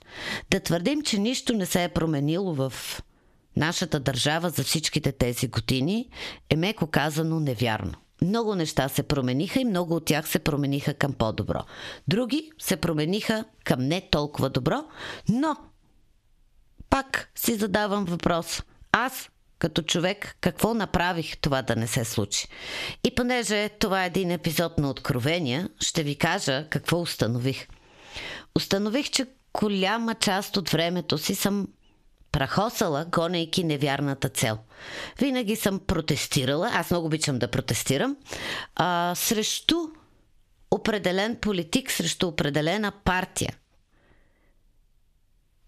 Да твърдим, че нищо не се е променило в нашата държава за всичките тези години е меко казано невярно. Много неща се промениха и много от тях се промениха към по-добро. Други се промениха към не толкова добро. Но, пак си задавам въпрос. Аз като човек какво направих това да не се случи? И понеже това е един епизод на Откровения, ще ви кажа какво установих. Установих, че голяма част от времето си съм прахосала, гонейки невярната цел винаги съм протестирала, аз много обичам да протестирам, а, срещу определен политик, срещу определена партия.